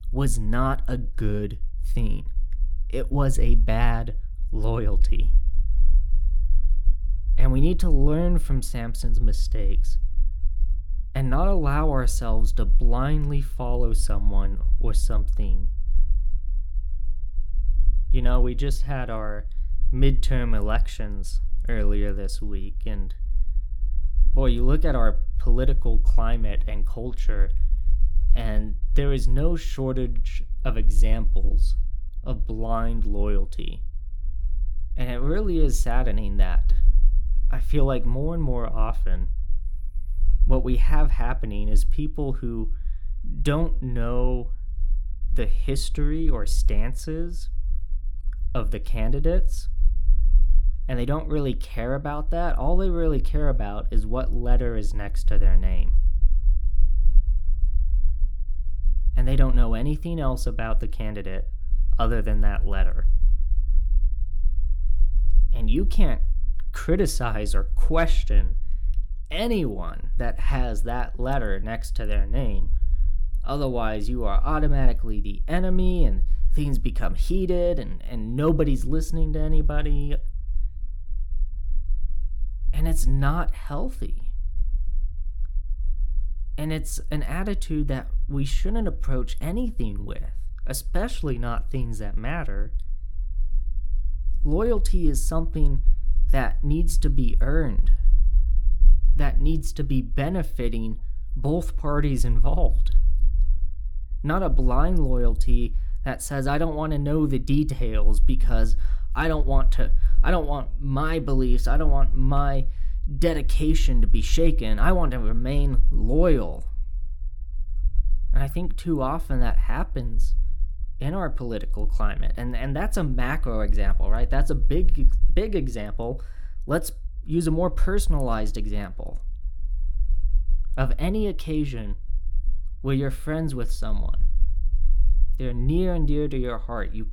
was not a good thing, it was a bad loyalty. And we need to learn from Samson's mistakes. And not allow ourselves to blindly follow someone or something. You know, we just had our midterm elections earlier this week, and boy, you look at our political climate and culture, and there is no shortage of examples of blind loyalty. And it really is saddening that I feel like more and more often, what we have happening is people who don't know the history or stances of the candidates, and they don't really care about that. All they really care about is what letter is next to their name. And they don't know anything else about the candidate other than that letter. And you can't criticize or question. Anyone that has that letter next to their name. Otherwise, you are automatically the enemy, and things become heated, and, and nobody's listening to anybody. And it's not healthy. And it's an attitude that we shouldn't approach anything with, especially not things that matter. Loyalty is something that needs to be earned that needs to be benefiting both parties involved not a blind loyalty that says i don't want to know the details because i don't want to i don't want my beliefs i don't want my dedication to be shaken i want to remain loyal and i think too often that happens in our political climate and and that's a macro example right that's a big big example let's Use a more personalized example of any occasion where you're friends with someone. They're near and dear to your heart. You